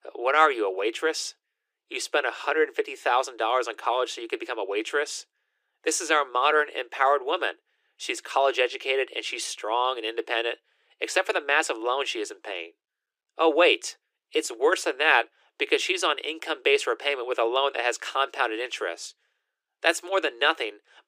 What are you, a waitress? You spent $150,000 on college so you could become a waitress? This is our modern, empowered woman. She's college educated and she's strong and independent, except for the massive loan she isn't paying. Oh, wait, it's worse than that because she's on income based repayment with a loan that has compounded interest. That's more than nothing,